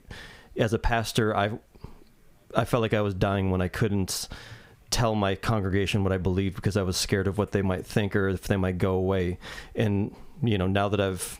as a pastor, I, I felt like I was dying when I couldn't tell my congregation what I believed because I was scared of what they might think, or if they might go away. And, you know, now that I've